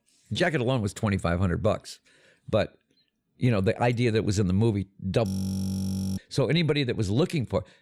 jacket alone was 2500 bucks but you know, the idea that was in the movie doubled so anybody that was looking for.